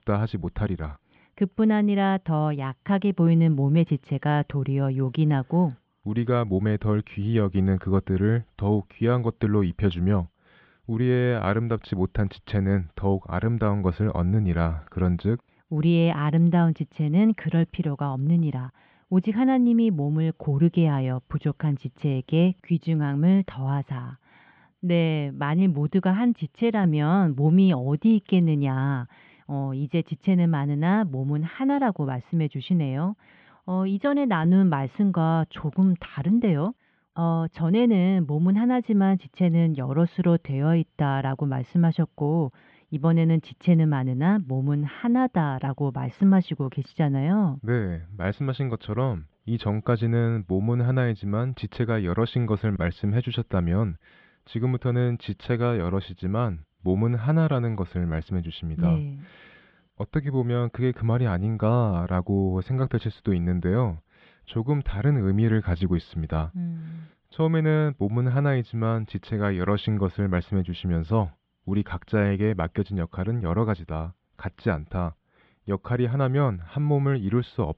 하지 못하리라. 그뿐 아니라 더 약하게 보이는 몸의 지체가 도리어 요긴하고 우리가 몸에 덜 귀히 여기는 그것들을 더욱 귀한 것들로 입혀주며 우리의 아름답지 못한 지체는 더욱 아름다운 것을 얻느니라. 그런즉 우리의 아름다운 지체는 그럴 필요가 없느니라 오직 하나님이 몸을 고르게 하여 부족한 지체에게 귀중함을 더하사. 네, 만일 모두가 한 지체라면 몸이 어디 있겠느냐. 어, 이제 지체는 많으나 몸은 하나라고 말씀해 주시네요. 어, 이전에 나눈 말씀과 조금 다른데요? 어, 전에는 몸은 하나지만 지체는 여럿으로 되어 있다 라고 말씀하셨고, 이번에는 지체는 많으나 몸은 하나다 라고 말씀하시고 계시잖아요? 네, 말씀하신 것처럼, 이전까지는 몸은 하나이지만 지체가 여럿인 것을 말씀해 주셨다면, 지금부터는 지체가 여럿이지만 몸은 하나라는 것을 말씀해 주십니다. 네. 어떻게 보면 그게 그 말이 아닌가라고 생각되실 수도 있는데요. 조금 다른 의미를 가지고 있습니다. 음. 처음에는 몸은 하나이지만 지체가 여러신 것을 말씀해 주시면서 우리 각자에게 맡겨진 역할은 여러가지다. 같지 않다. 역할이 하나면 한 몸을 이룰 수